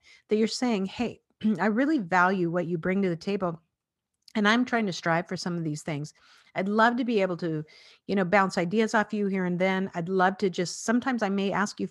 that you're saying, Hey, I really value what you bring to the table and i'm trying to strive for some of these things i'd love to be able to you know bounce ideas off you here and then i'd love to just sometimes i may ask you